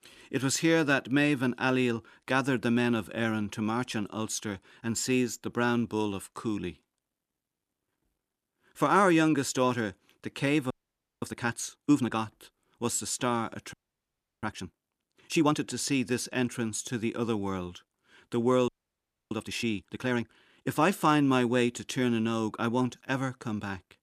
It was here that Maeve and Aliel gathered the men of Erin to march on Ulster and seize the brown bull of Cooley. For our youngest daughter, the cave of the cats, Uvnagat, was the star attraction. She wanted to see this entrance to the other world, the world of the she, declaring, "If I find my way to turn an I won't ever come back